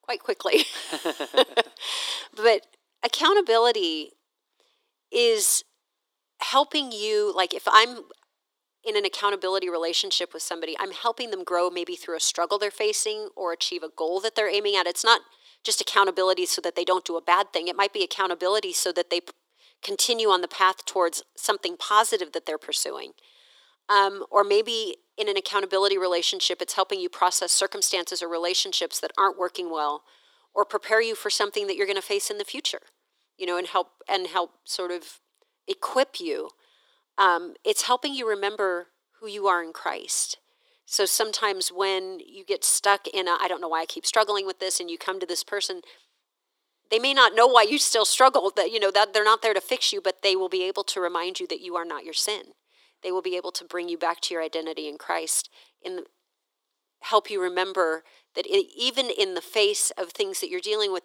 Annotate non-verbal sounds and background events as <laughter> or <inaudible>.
quite quickly. <laughs> <laughs> but accountability is helping you, like if I'm in an accountability relationship with somebody, I'm helping them grow maybe through a struggle they're facing or achieve a goal that they're aiming at. It's not just accountability so that they don't do a bad thing it might be accountability so that they p- continue on the path towards something positive that they're pursuing um, or maybe in an accountability relationship it's helping you process circumstances or relationships that aren't working well or prepare you for something that you're going to face in the future you know and help and help sort of equip you um, it's helping you remember who you are in christ so sometimes when you get stuck in a, I don't know why I keep struggling with this and you come to this person they may not know why you still struggle that you know that they're not there to fix you but they will be able to remind you that you are not your sin. They will be able to bring you back to your identity in Christ and help you remember that it, even in the face of things that you're dealing